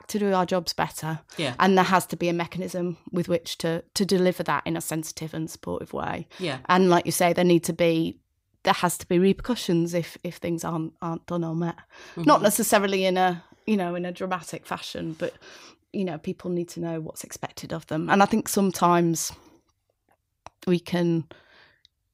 to do our jobs better, yeah. and there has to be a mechanism with which to, to deliver that in a sensitive and supportive way. Yeah. And like you say, there need to be there has to be repercussions if, if things aren't aren't done or met. Mm-hmm. Not necessarily in a you know in a dramatic fashion, but you know people need to know what's expected of them. And I think sometimes we can